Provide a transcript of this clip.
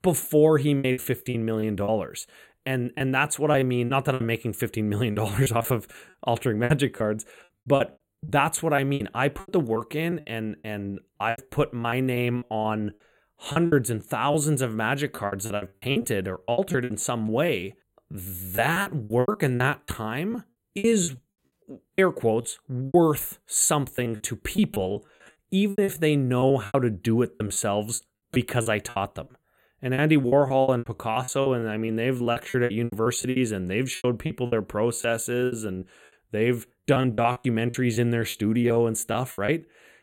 before he made $15 million. And and that's what I mean. Not that I'm making $15 million off of altering magic cards, but that's what I mean. I put the work in and and I've put my name on Hundreds and thousands of magic cards that I've painted or altered in some way, that work and that time is, air quotes, worth something to people, even if they know how to do it themselves because I taught them. And Andy Warhol and Picasso, and I mean, they've lectured at universities and they've showed people their processes and they've done documentaries in their studio and stuff, right?